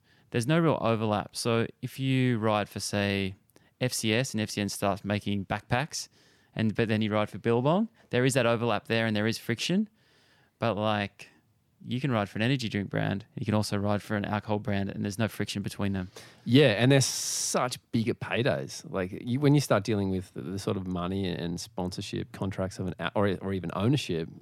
there's no real overlap. So if you ride for say, FCS and FCN starts making backpacks, and but then you ride for Billabong, there is that overlap there, and there is friction. But like, you can ride for an energy drink brand. You can also ride for an alcohol brand, and there's no friction between them. Yeah, and there's such bigger paydays. Like you, when you start dealing with the, the sort of money and sponsorship contracts of an or or even ownership